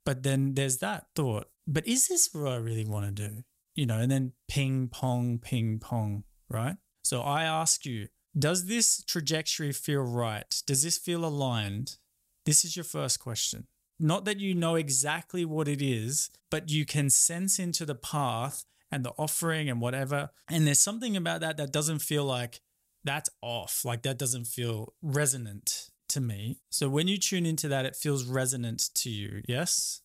but then there's that thought but is this what i really want to do you know and then ping pong ping pong right so i ask you does this trajectory feel right? Does this feel aligned? This is your first question. Not that you know exactly what it is, but you can sense into the path and the offering and whatever. And there's something about that that doesn't feel like that's off. Like that doesn't feel resonant to me. So when you tune into that, it feels resonant to you. Yes?